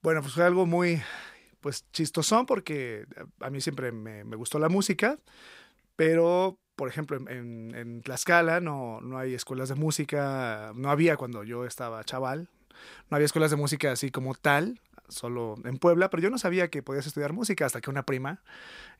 Bueno, pues fue algo muy pues, chistoso porque a mí siempre me, me gustó la música, pero por ejemplo, en, en Tlaxcala no, no hay escuelas de música, no había cuando yo estaba chaval, no había escuelas de música así como tal. Solo en Puebla, pero yo no sabía que podías estudiar música hasta que una prima